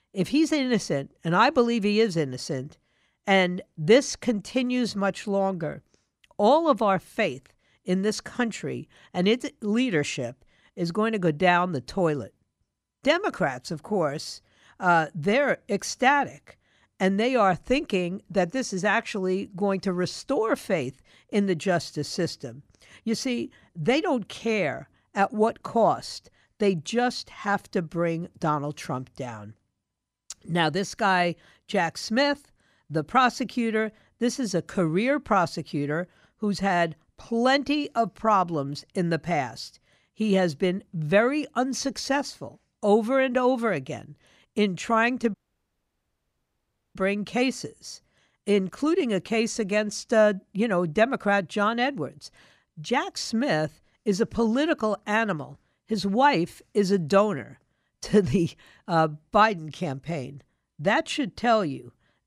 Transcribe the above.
If he's innocent, and I believe he is innocent, and this continues much longer, all of our faith in this country and its leadership is going to go down the toilet. Democrats, of course, uh, they're ecstatic and they are thinking that this is actually going to restore faith in the justice system you see they don't care at what cost they just have to bring donald trump down now this guy jack smith the prosecutor this is a career prosecutor who's had plenty of problems in the past he has been very unsuccessful over and over again in trying to bring cases including a case against uh, you know democrat john edwards Jack Smith is a political animal. His wife is a donor to the uh, Biden campaign. That should tell you